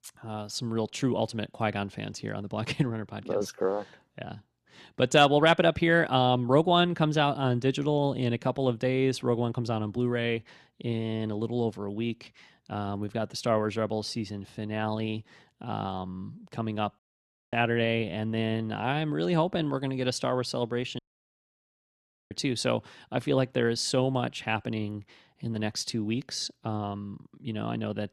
some real true ultimate Qui Gon fans here on the Blockade Runner podcast. That's correct. Yeah. But uh, we'll wrap it up here. Um, Rogue One comes out on digital in a couple of days, Rogue One comes out on Blu ray in a little over a week. Um, we've got the Star Wars Rebels season finale um coming up Saturday and then I'm really hoping we're going to get a Star Wars Celebration here too. So I feel like there is so much happening in the next 2 weeks. Um you know, I know